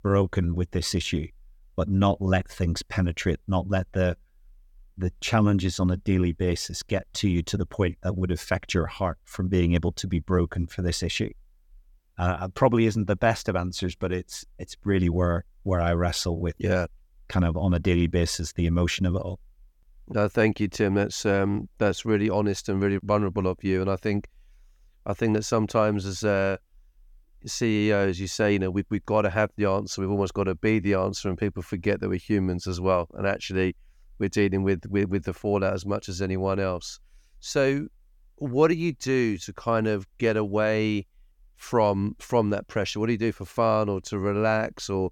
broken with this issue, but not let things penetrate, not let the the challenges on a daily basis get to you to the point that would affect your heart from being able to be broken for this issue. Uh it probably isn't the best of answers, but it's it's really where where I wrestle with yeah. this, kind of on a daily basis the emotion of it all. No, thank you, Tim. That's um that's really honest and really vulnerable of you. And I think I think that sometimes as uh CEOs you say, you know, we we've, we've got to have the answer. We've almost got to be the answer and people forget that we're humans as well. And actually we're dealing with, with with the fallout as much as anyone else so what do you do to kind of get away from from that pressure what do you do for fun or to relax or